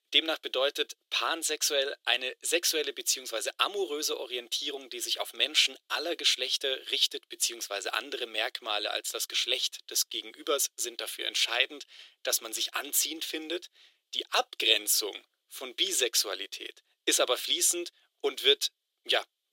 Demnach bedeutet pansexuell eine sexuelle bzw. amoröse Orientierung, die sich auf Menschen aller Geschlechter richtet, bzw. andere Merkmale als das Geschlecht des Gegenübers sind dafür entscheidend, dass man sich anziehend findet. Die Abgrenzung von Bisexualität. Ist aber fließend und wird, ja,